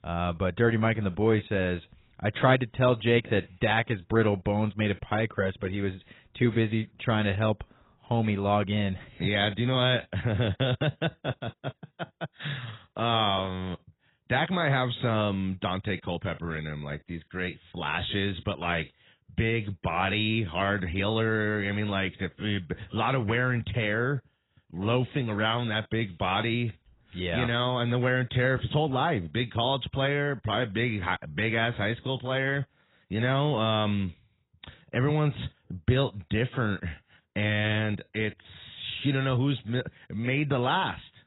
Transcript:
but dirty mike and the boy says i tried to tell jake that dak is brittle bones made of pie crust but he was too busy trying to help homie log in yeah do you know what um dak might have some dante culpepper in him like these great flashes but like big body hard healer i mean like to, a lot of wear and tear loafing around that big body yeah, you know, and the wear and tear. of it's whole life, big college player, probably big, big ass high school player. You know, um, everyone's built different, and it's you don't know who's made the last,